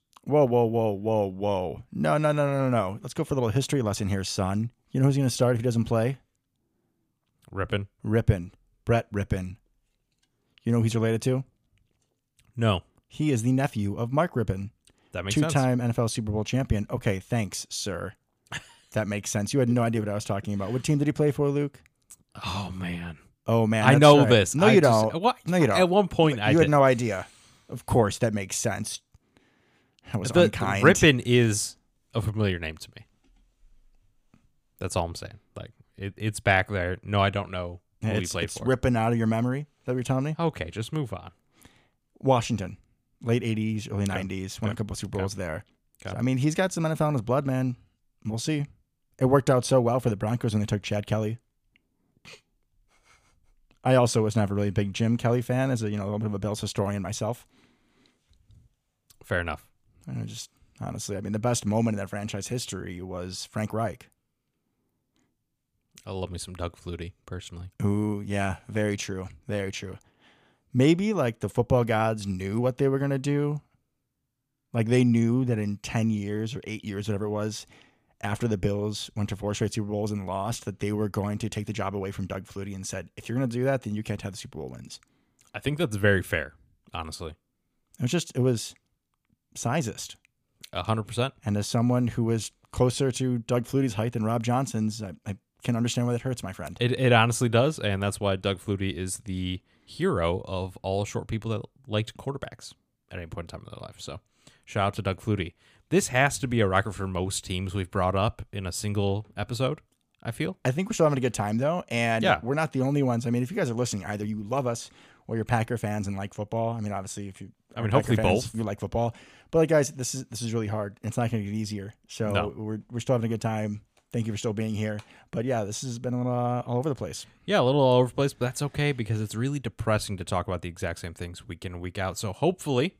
Whoa, whoa, whoa, whoa, whoa. No, no, no, no, no, no. Let's go for a little history lesson here, son. You know who's going to start if he doesn't play? Rippin. Rippin. Brett Rippin. You know who he's related to? No. He is the nephew of Mark Rippin. That makes two-time sense. Two time NFL Super Bowl champion. Okay, thanks, sir. that makes sense. You had no idea what I was talking about. What team did he play for, Luke? Oh, man. Oh man, I know right. this. No, you I don't. Well, no, you don't. At one point, like, I did. You had didn't. no idea. Of course, that makes sense. I was the, unkind. Ripping is a familiar name to me. That's all I'm saying. Like it, it's back there. No, I don't know what he played it's for. Ripping out of your memory. That you're telling me. Okay, just move on. Washington, late '80s, early okay. '90s. Won okay. a couple of Super God. Bowls there. God. So, I mean, he's got some NFL in his blood, man. We'll see. It worked out so well for the Broncos when they took Chad Kelly. I also was never really a big Jim Kelly fan, as a you know a little bit of a Bills historian myself. Fair enough. I just honestly, I mean, the best moment in that franchise history was Frank Reich. I love me some Doug Flutie, personally. Ooh, yeah, very true, very true. Maybe like the football gods knew what they were gonna do. Like they knew that in ten years or eight years, whatever it was after the Bills went to four straight Super Bowls and lost, that they were going to take the job away from Doug Flutie and said, if you're gonna do that, then you can't have the Super Bowl wins. I think that's very fair, honestly. It was just it was sizist. hundred percent. And as someone who was closer to Doug Flutie's height than Rob Johnson's, I, I can understand why that hurts, my friend. It it honestly does, and that's why Doug Flutie is the hero of all short people that liked quarterbacks at any point in time in their life. So shout out to Doug Flutie. This has to be a record for most teams we've brought up in a single episode. I feel. I think we're still having a good time though, and yeah, we're not the only ones. I mean, if you guys are listening, either you love us or you're Packer fans and like football. I mean, obviously, if you, I mean, Packer hopefully fans, both, you like football. But like, guys, this is this is really hard. It's not going to get easier. So no. we're we're still having a good time. Thank you for still being here. But yeah, this has been a little uh, all over the place. Yeah, a little all over the place, but that's okay because it's really depressing to talk about the exact same things week in and week out. So hopefully.